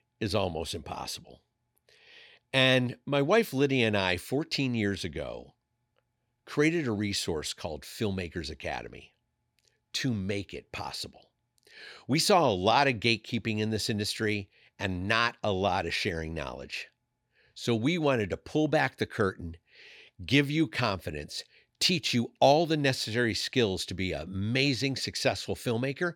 is almost impossible. And my wife Lydia and I, 14 years ago, created a resource called Filmmakers Academy to make it possible. We saw a lot of gatekeeping in this industry and not a lot of sharing knowledge. So we wanted to pull back the curtain. Give you confidence, teach you all the necessary skills to be an amazing, successful filmmaker,